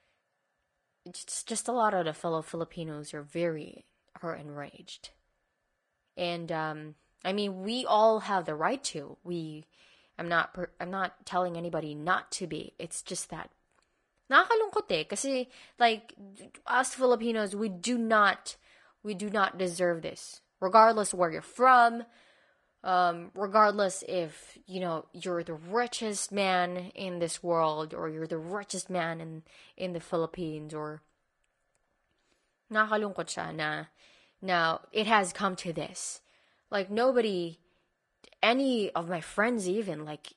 It's just a lot of the fellow filipinos are very are enraged and um i mean we all have the right to we i'm not i'm not telling anybody not to be it's just that like us filipinos we do not we do not deserve this regardless where you're from um, regardless if you know you're the richest man in this world or you're the richest man in in the philippines or now it has come to this like nobody any of my friends even like